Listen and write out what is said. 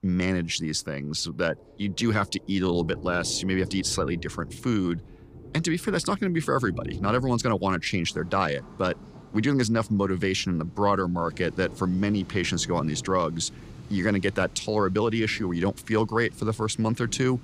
manage these things so that you do have to eat a little bit less, you maybe have to eat slightly different food. And to be fair, that's not going to be for everybody. Not everyone's going to want to change their diet, but we do think there's enough motivation in the broader market that for many patients who go on these drugs you're going to get that tolerability issue where you don't feel great for the first month or two